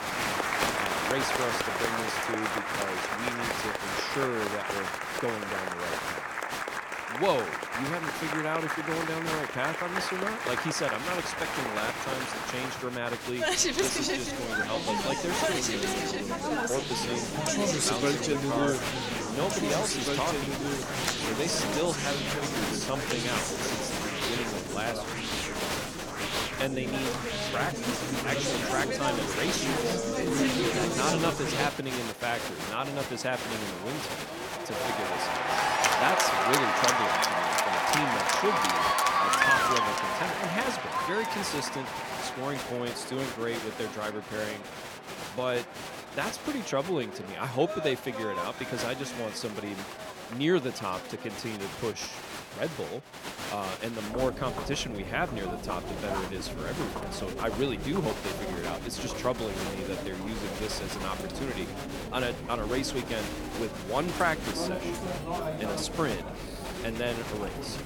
uh, race for us to bring this to because we need to ensure that we're going down the right path. Whoa, you haven't figured out if you're going down the right path on this or not? Like he said, I'm not expecting lap times to change dramatically. This is just going to help us. Like they're still dealing with a little bit of porpoising and the bouncing of the car. Nobody else is talking about that, so they still haven't figured something out since the beginning of last year. And they need track, actual track time and races. That not enough is happening in the factory, not enough is happening in the wind tunnel to figure this out. That's really troubling to me from a team that should be a top level contender and has been very consistent, scoring points, doing great with their driver pairing. But that's pretty troubling to me. I hope they figure it out because I just want somebody near the top to continue to push Red Bull. Uh, and the more competition we have near the top the better it is for everyone so i really do hope they figure it out it's just troubling to me that they're using this as an opportunity on a, on a race weekend with one practice session and a sprint and then a race